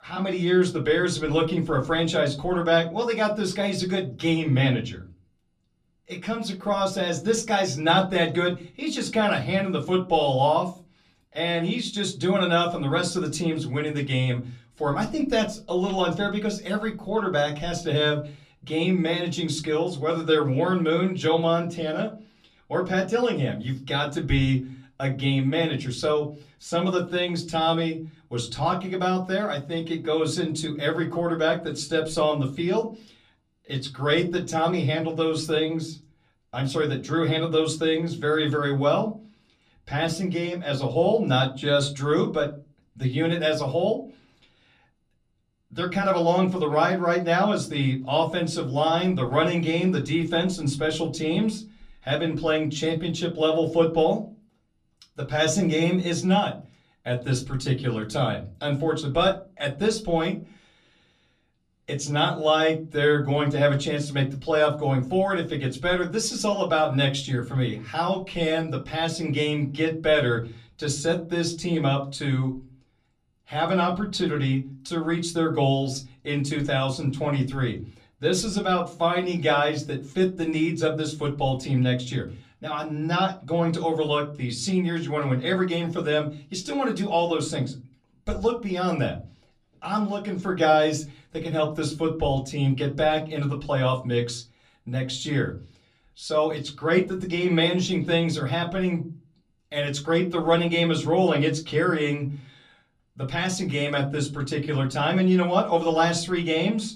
how many years the bears have been looking for a franchise quarterback well they got this guy he's a good game manager it comes across as this guy's not that good. He's just kind of handing the football off and he's just doing enough, and the rest of the team's winning the game for him. I think that's a little unfair because every quarterback has to have game managing skills, whether they're Warren Moon, Joe Montana, or Pat Dillingham. You've got to be a game manager. So, some of the things Tommy was talking about there, I think it goes into every quarterback that steps on the field. It's great that Tommy handled those things. I'm sorry, that Drew handled those things very, very well. Passing game as a whole, not just Drew, but the unit as a whole. They're kind of along for the ride right now as the offensive line, the running game, the defense, and special teams have been playing championship level football. The passing game is not at this particular time, unfortunately. But at this point, it's not like they're going to have a chance to make the playoff going forward if it gets better. This is all about next year for me. How can the passing game get better to set this team up to have an opportunity to reach their goals in 2023? This is about finding guys that fit the needs of this football team next year. Now, I'm not going to overlook the seniors. You want to win every game for them. You still want to do all those things. But look beyond that. I'm looking for guys that can help this football team get back into the playoff mix next year. So it's great that the game managing things are happening, and it's great the running game is rolling. It's carrying the passing game at this particular time. And you know what? Over the last three games,